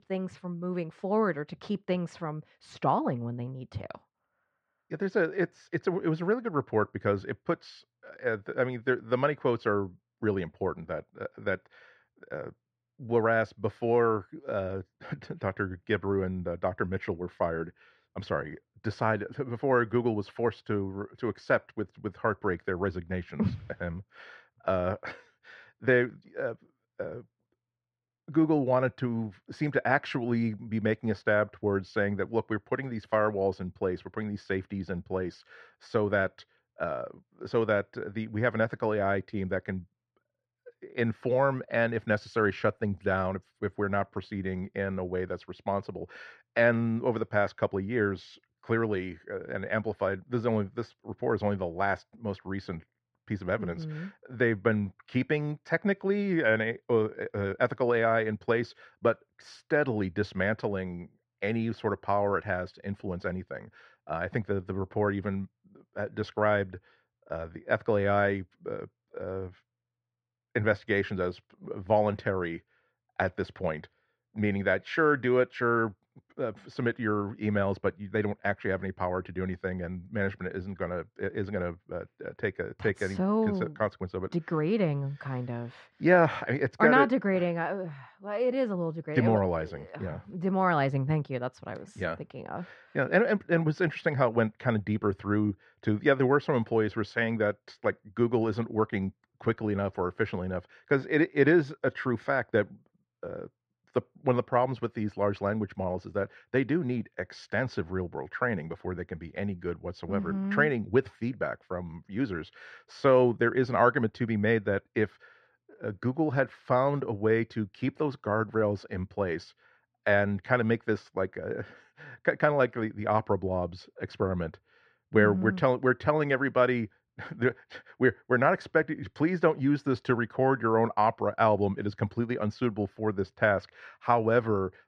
things from moving forward or to keep things from stalling when they need to. Yeah, there's a. It's it's a, it was a really good report because it puts. Uh, the, I mean, the, the money quotes are really important. That uh, that. Uh, whereas before, uh Dr. Gibru and uh, Dr. Mitchell were fired. I'm sorry decided before Google was forced to to accept with, with heartbreak their resignations. Him, uh, they uh, uh, Google wanted to seem to actually be making a stab towards saying that look, we're putting these firewalls in place, we're putting these safeties in place, so that uh, so that the we have an ethical AI team that can inform and if necessary shut things down if if we're not proceeding in a way that's responsible. And over the past couple of years clearly uh, and amplified this is only this report is only the last most recent piece of evidence mm-hmm. they've been keeping technically an a, a, a ethical ai in place but steadily dismantling any sort of power it has to influence anything uh, i think that the report even described uh, the ethical ai uh, uh, investigations as voluntary at this point meaning that sure do it sure uh, submit your emails but you, they don't actually have any power to do anything and management isn't going to isn't going to uh, take a take that's any so cons- consequence of it degrading kind of yeah I mean, it's got or not a, degrading uh, Well, it is a little degrading demoralizing would, uh, yeah demoralizing thank you that's what i was yeah. thinking of yeah and, and, and it was interesting how it went kind of deeper through to yeah there were some employees who were saying that like google isn't working quickly enough or efficiently enough because it, it is a true fact that uh, the, one of the problems with these large language models is that they do need extensive real world training before they can be any good whatsoever mm-hmm. training with feedback from users so there is an argument to be made that if uh, google had found a way to keep those guardrails in place and kind of make this like a, kind of like the, the opera blobs experiment where mm-hmm. we're telling we're telling everybody we're, we're not expecting please don't use this to record your own opera album. It is completely unsuitable for this task. However,